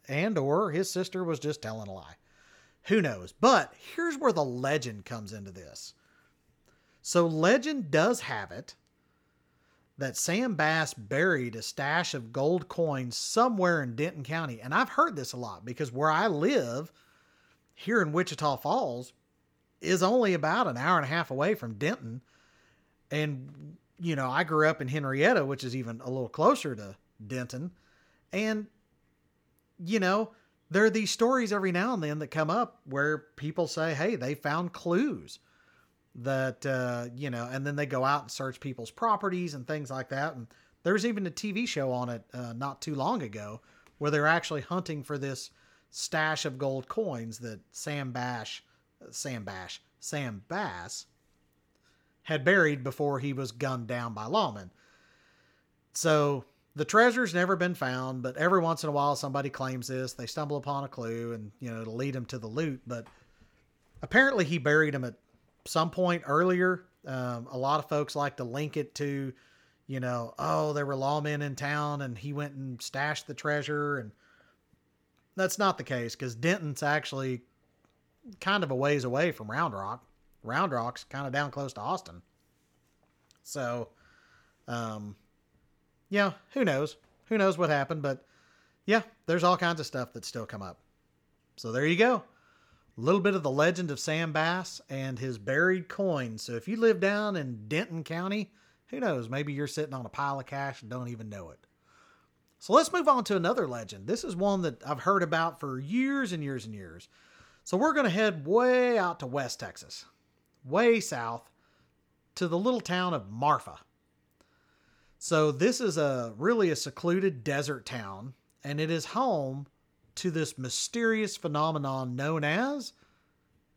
and or his sister was just telling a lie who knows but here's where the legend comes into this so legend does have it that Sam Bass buried a stash of gold coins somewhere in Denton County. And I've heard this a lot because where I live here in Wichita Falls is only about an hour and a half away from Denton. And, you know, I grew up in Henrietta, which is even a little closer to Denton. And, you know, there are these stories every now and then that come up where people say, hey, they found clues that uh you know and then they go out and search people's properties and things like that and there's even a TV show on it uh not too long ago where they're actually hunting for this stash of gold coins that Sam bash uh, Sam bash Sam bass had buried before he was gunned down by lawmen so the treasure's never been found but every once in a while somebody claims this they stumble upon a clue and you know it'll lead them to the loot but apparently he buried him at some point earlier, um, a lot of folks like to link it to, you know, oh, there were lawmen in town and he went and stashed the treasure. And that's not the case because Denton's actually kind of a ways away from Round Rock. Round Rock's kind of down close to Austin. So, um, yeah, who knows? Who knows what happened? But yeah, there's all kinds of stuff that still come up. So there you go little bit of the legend of Sam Bass and his buried coins. So if you live down in Denton County, who knows, maybe you're sitting on a pile of cash and don't even know it. So let's move on to another legend. This is one that I've heard about for years and years and years. So we're going to head way out to West Texas. Way south to the little town of Marfa. So this is a really a secluded desert town and it is home to this mysterious phenomenon known as